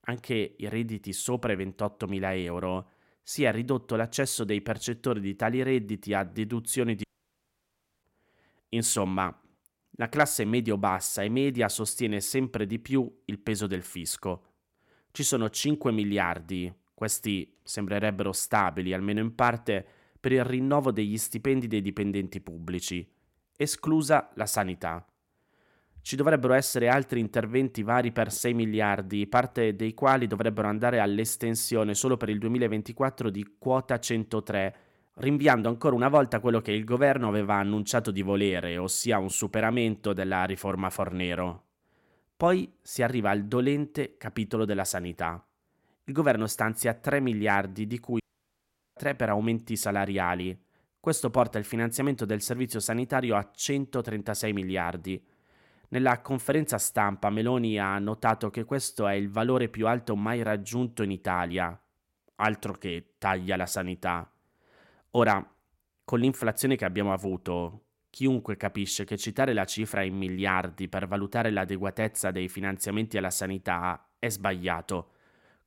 anche i redditi sopra i 28.000 euro si è ridotto l'accesso dei percettori di tali redditi a deduzioni di Insomma, la classe medio-bassa e media sostiene sempre di più il peso del fisco. Ci sono 5 miliardi, questi sembrerebbero stabili, almeno in parte, per il rinnovo degli stipendi dei dipendenti pubblici, esclusa la sanità. Ci dovrebbero essere altri interventi vari per 6 miliardi, parte dei quali dovrebbero andare all'estensione solo per il 2024 di quota 103, rinviando ancora una volta quello che il governo aveva annunciato di volere, ossia un superamento della riforma Fornero. Poi si arriva al dolente capitolo della sanità. Il governo stanzia 3 miliardi, di cui 2,3 per aumenti salariali. Questo porta il finanziamento del servizio sanitario a 136 miliardi. Nella conferenza stampa Meloni ha notato che questo è il valore più alto mai raggiunto in Italia, altro che taglia la sanità. Ora, con l'inflazione che abbiamo avuto, chiunque capisce che citare la cifra in miliardi per valutare l'adeguatezza dei finanziamenti alla sanità è sbagliato.